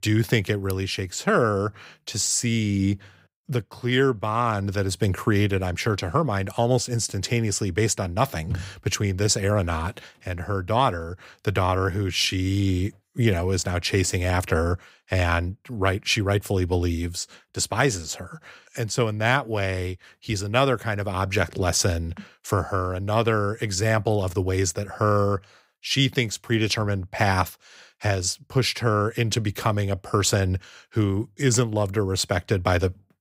do think it really shakes her to see the clear bond that has been created, I'm sure, to her mind, almost instantaneously, based on nothing between this aeronaut and her daughter, the daughter who she you know is now chasing after and right she rightfully believes despises her and so in that way he's another kind of object lesson for her another example of the ways that her she thinks predetermined path has pushed her into becoming a person who isn't loved or respected by